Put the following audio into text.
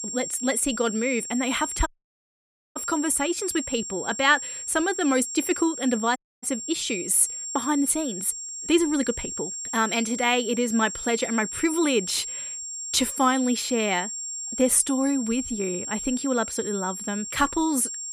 let's see God move. And they have tough conversations with people about some of the most difficult and divisive issues behind the scenes. These are really good people. Um, and today it is my pleasure and my privilege to finally share their story with you i think you will absolutely love them couples